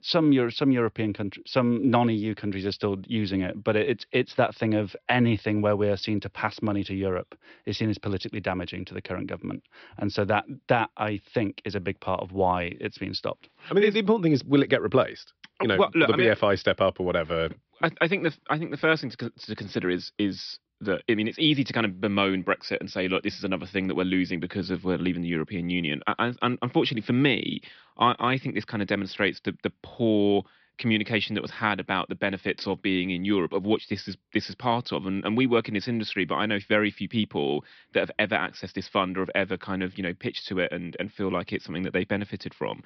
some, Euro, some European countries, some non-EU countries are still using it, but it, it's it's that thing of anything where we are seen to pass money to Europe is seen as politically damaging to the current government. And so that that I think is a big part of why it's been stopped. I mean it's, the important thing is will it get replaced? You know, well, look, will the BFI I mean, step up or whatever. I, I think the I think the first thing to, to consider is is the, I mean, it's easy to kind of bemoan Brexit and say, look, this is another thing that we're losing because of we're well, leaving the European Union. And I, I, unfortunately for me, I, I think this kind of demonstrates the, the poor. Communication that was had about the benefits of being in Europe of which this is this is part of, and, and we work in this industry. But I know very few people that have ever accessed this fund or have ever kind of you know pitched to it and, and feel like it's something that they benefited from.